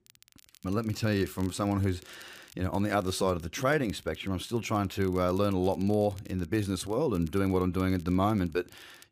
and let me tell you from someone who's you know on the other side of the trading spectrum I'm still trying to uh, learn a lot more in the business world and doing what I'm doing at the moment but